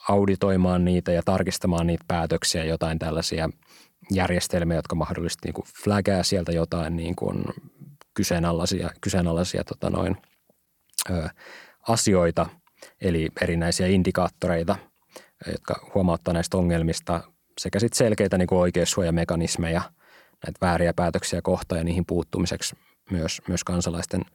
auditoimaan niitä ja tarkistamaan niitä päätöksiä, jotain tällaisia järjestelmiä, jotka mahdollisesti niin kuin sieltä jotain niin kuin kyseenalaisia, kyseenalaisia tota noin, ö, asioita, eli erinäisiä indikaattoreita, jotka huomauttaa näistä ongelmista, sekä sitten selkeitä niin kuin oikeussuojamekanismeja, näitä vääriä päätöksiä kohtaan ja niihin puuttumiseksi myös, myös kansalaisten